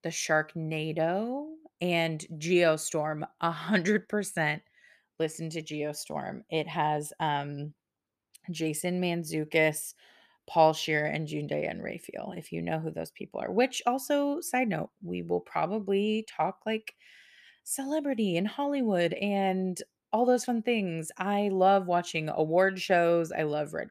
the shark nato and geostorm a hundred percent listen to geostorm it has um jason manzukis paul Shear and june day and raphael if you know who those people are which also side note we will probably talk like celebrity and hollywood and all those fun things i love watching award shows i love red